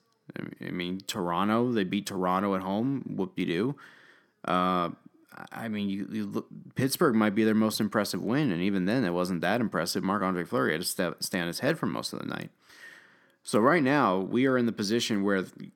I mean, Toronto they beat Toronto at home. Whoop you do. Uh, I mean, you, you look, Pittsburgh might be their most impressive win, and even then, it wasn't that impressive. Mark Andre Fleury had to stand his head for most of the night. So right now, we are in the position where,